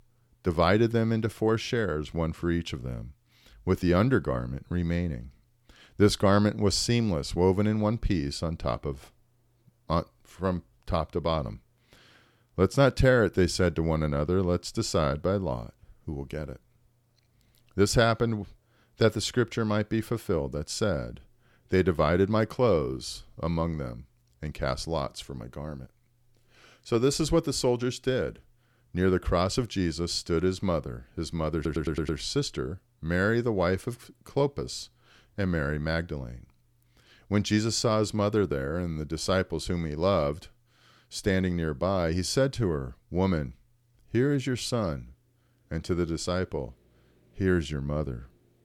divided them into four shares one for each of them with the undergarment remaining this garment was seamless woven in one piece on top of on, from top to bottom let's not tear it they said to one another let's decide by lot who will get it this happened that the scripture might be fulfilled that said they divided my clothes among them and cast lots for my garment. So this is what the soldiers did. Near the cross of Jesus stood his mother, his mother's sister, Mary the wife of Clopas, and Mary Magdalene. When Jesus saw his mother there and the disciples whom he loved standing nearby, he said to her, "Woman, here is your son," and to the disciple, "Here's your mother."